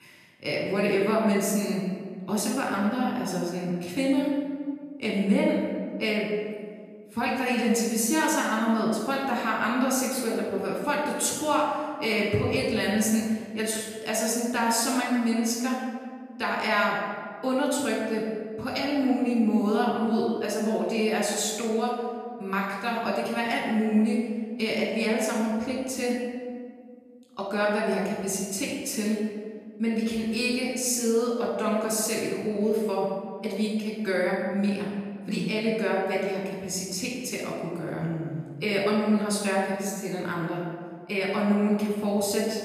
whatever men sådan også for andre altså sådan kvinder øh, mænd øh, Folk, der identificerer sig anderledes. Folk, der har andre seksuelle påvørd, folk, der tror øh, på et eller andet sådan, jeg, altså sådan, der er så mange mennesker, der er undertrygte på alle mulige måder mod, altså, hvor det er så store magter, og det kan være alt muligt. Øh, at vi alle sammen har pligt til at gøre, hvad vi har kapacitet til, men vi kan ikke sidde og donker selv i hovedet for, at vi ikke kan gøre mere. Fordi alle gør, hvad de har kapacitet til at kunne gøre. Mm. Øh, og nogen har større kapacitet end andre. Øh, og nogen kan fortsætte